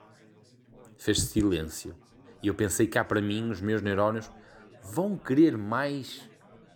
Fez silêncio e eu pensei que há para mim os meus neurónios, vão querer mais